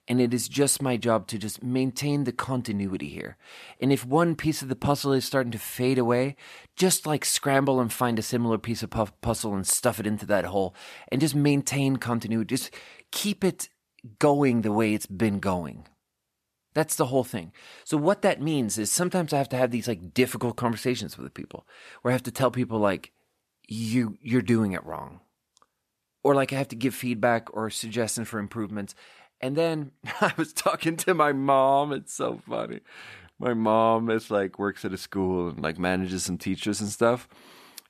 and it is just my job to just maintain the continuity here and if one piece of the puzzle is starting to fade away just like scramble and find a similar piece of puzzle and stuff it into that hole and just maintain continuity just keep it going the way it's been going that's the whole thing so what that means is sometimes i have to have these like difficult conversations with people where i have to tell people like you you're doing it wrong Or, like, I have to give feedback or suggestions for improvements. And then I was talking to my mom. It's so funny. My mom is like, works at a school and like manages some teachers and stuff.